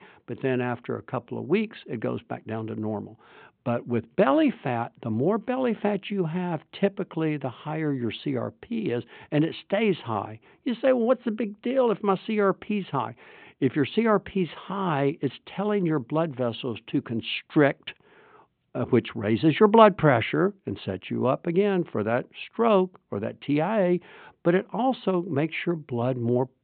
but then after a couple of weeks, it goes back down to normal. But with belly fat, the more belly fat you have, typically the higher your CRP is, and it stays high. You say, well, what's the big deal if my CRP is high? If your CRP is high, it's telling your blood vessels to constrict, uh, which raises your blood pressure and sets you up again for that stroke or that TIA but it also makes your blood more